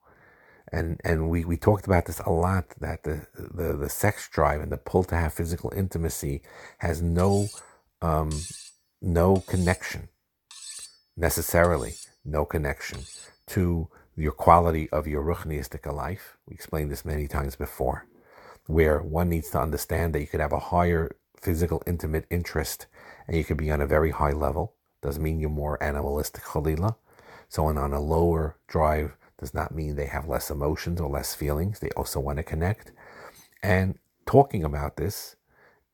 And, and we, we talked about this a lot that the, the, the sex drive and the pull to have physical intimacy has no, um, no connection, necessarily no connection, to your quality of your Ruchniestika life. We explained this many times before where one needs to understand that you could have a higher physical intimate interest and you could be on a very high level it doesn't mean you're more animalistic Khalilah so on a lower drive does not mean they have less emotions or less feelings they also want to connect and talking about this